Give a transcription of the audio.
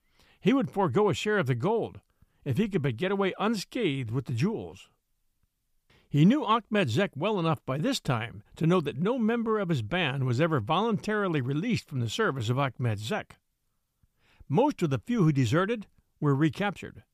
He would forego a share of the gold if he could but get away unscathed with the jewels. He knew Ahmed Zek well enough by this time to know that no member of his band was ever voluntarily released from the service of Ahmed Zek. Most of the few who deserted were recaptured.